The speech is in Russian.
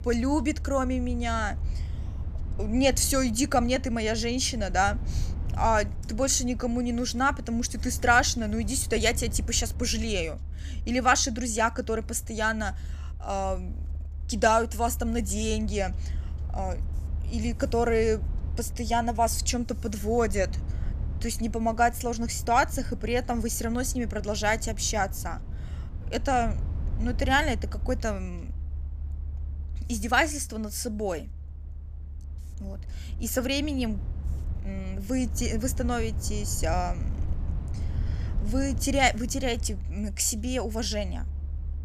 полюбит, кроме меня. Нет, все, иди ко мне, ты моя женщина, да. А ты больше никому не нужна, потому что ты страшна, ну иди сюда, я тебя типа сейчас пожалею. Или ваши друзья, которые постоянно... Кидают вас там на деньги, или которые постоянно вас в чем-то подводят. То есть не помогают в сложных ситуациях, и при этом вы все равно с ними продолжаете общаться. Это, ну, это реально это какое-то издевательство над собой. Вот. И со временем вы, вы становитесь, вы, теря, вы теряете к себе уважение